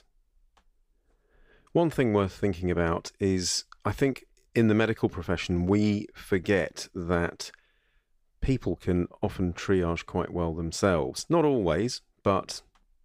One thing worth thinking about is I think in the medical profession we forget that people can often triage quite well themselves. Not always, but